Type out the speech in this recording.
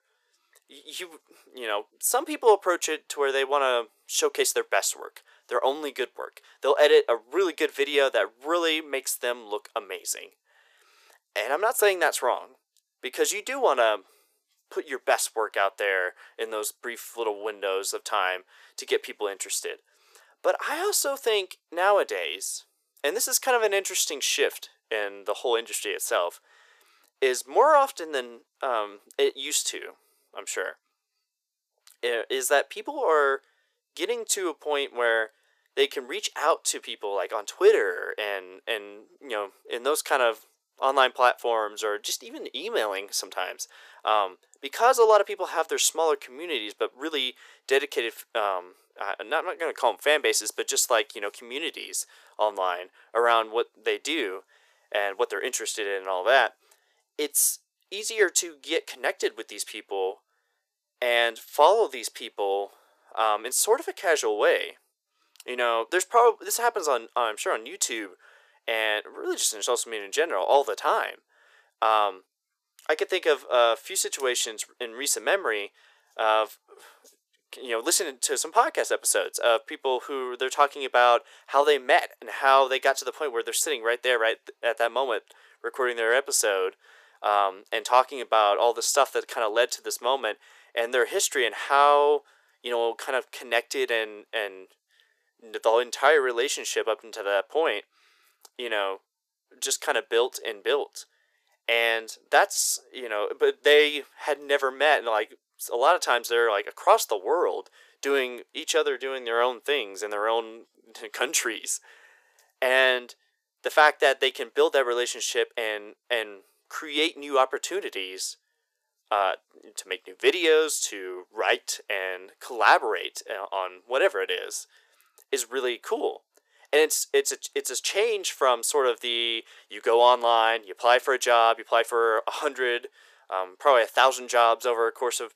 you you know some people approach it to where they want to showcase their best work. They're only good work. They'll edit a really good video that really makes them look amazing. And I'm not saying that's wrong because you do want to put your best work out there in those brief little windows of time to get people interested. But I also think nowadays, and this is kind of an interesting shift in the whole industry itself, is more often than um, it used to, I'm sure, is that people are getting to a point where. They can reach out to people like on Twitter and, and, you know, in those kind of online platforms or just even emailing sometimes. Um, because a lot of people have their smaller communities, but really dedicated, um, I'm not, not going to call them fan bases, but just like, you know, communities online around what they do and what they're interested in and all that. It's easier to get connected with these people and follow these people um, in sort of a casual way. You know, there's probably this happens on, I'm sure, on YouTube and really just in social media in general all the time. Um, I could think of a few situations in recent memory of, you know, listening to some podcast episodes of people who they're talking about how they met and how they got to the point where they're sitting right there, right at that moment, recording their episode um, and talking about all the stuff that kind of led to this moment and their history and how, you know, kind of connected and, and, the entire relationship up until that point you know just kind of built and built and that's you know but they had never met and like a lot of times they're like across the world doing each other doing their own things in their own countries and the fact that they can build that relationship and and create new opportunities uh to make new videos to write and collaborate on whatever it is is really cool, and it's it's a it's a change from sort of the you go online, you apply for a job, you apply for a hundred, um, probably a thousand jobs over a course of